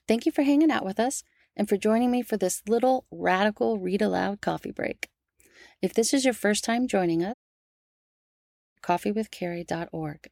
Thank you for hanging out with us and for joining me for this little radical read aloud coffee break. If this is your first time joining us, website, CoffeeWithCarrie.org,